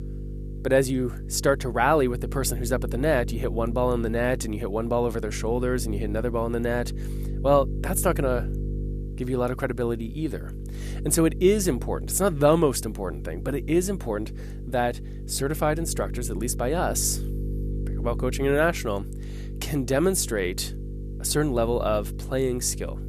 But as you start to rally with the person who's up at the net, you hit one ball in the net and you hit one ball over their shoulders and you hit another ball in the net. Well, that's not going to give you a lot of credibility either. And so it is important. It's not the most important thing, but it is important that certified instructors, at least by us, Pickleball Coaching International, can demonstrate a certain level of playing skill.